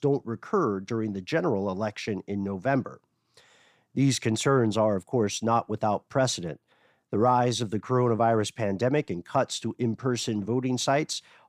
don't recur during the general election in November. These concerns are, of course, not without precedent. The rise of the coronavirus pandemic and cuts to in person voting sites